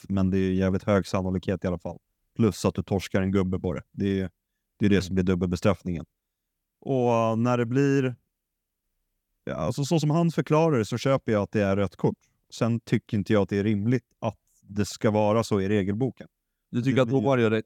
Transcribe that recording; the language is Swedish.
men det är ju jävligt hög sannolikhet i alla fall. Plus att du torskar en gubbe på det. Det är ju det, är det mm. som blir dubbelbestraffningen. Och när det blir... Ja, alltså, så som han förklarar det så köper jag att det är rött kort. Sen tycker inte jag att det är rimligt att det ska vara så i regelboken. Du tycker att var ju